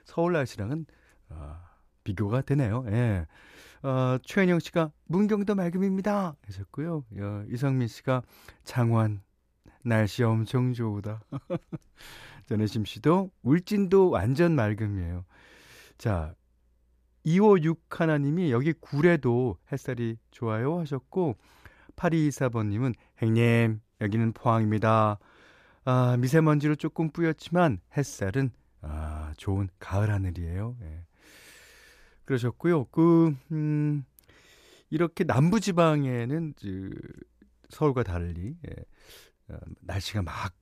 서울 날씨랑은 어, 비교가 되네요. 예. 어, 최현영 씨가 문경도 맑음입니다. 하셨고요. 이성민 씨가 장원 날씨 엄청 좋다. 전해심 씨도 울진도 완전 맑음이에요. 자. 2호 6하나님이 여기 구에도 햇살이 좋아요 하셨고 8 2 4사님은 행님 여기는 포항입니다. 아 미세먼지로 조금 뿌였지만 햇살은 아 좋은 가을 하늘이에요. 예. 그러셨고요. 그 음. 이렇게 남부지방에는 그, 서울과 달리 예. 날씨가